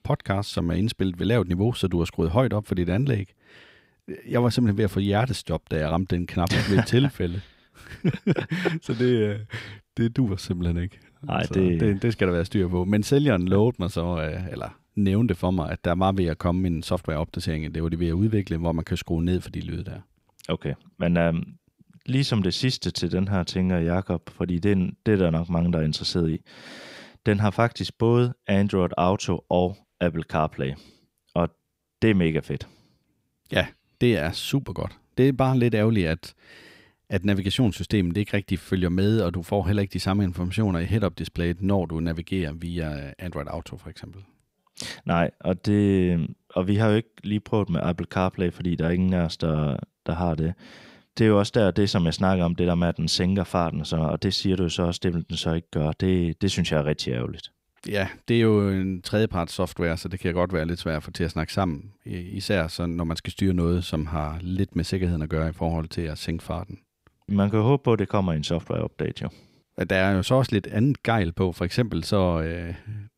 podcast, som er indspillet ved lavt niveau, så du har skruet højt op for dit anlæg. Jeg var simpelthen ved at få hjertestop, da jeg ramte den knap ved et tilfælde. så det, det var simpelthen ikke. Nej, det... Det, det... skal der være styr på. Men sælgeren lovede mig så, eller nævnte for mig, at der var ved at komme en softwareopdatering, det var det ved at udvikle, hvor man kan skrue ned for de lyde der. Okay, men um, ligesom det sidste til den her, tænker Jakob, fordi det er, det er der nok mange, der er interesseret i. Den har faktisk både Android Auto og Apple CarPlay, og det er mega fedt. Ja, det er super godt. Det er bare lidt ærgerligt, at at navigationssystemet det ikke rigtig følger med, og du får heller ikke de samme informationer i head-up-displayet, når du navigerer via Android Auto for eksempel. Nej, og, det, og vi har jo ikke lige prøvet med Apple CarPlay, fordi der er ingen af der, der, har det. Det er jo også der, det, som jeg snakker om, det der med, at den sænker farten, og, så, det siger du så også, det vil den så ikke gøre. Det, det, synes jeg er rigtig ærgerligt. Ja, det er jo en tredjeparts software, så det kan godt være lidt svært at få til at snakke sammen. Især så, når man skal styre noget, som har lidt med sikkerheden at gøre i forhold til at sænke farten. Man kan jo håbe på, at det kommer i en software-update, jo. Der er jo så også lidt andet gejl på. For eksempel, så øh,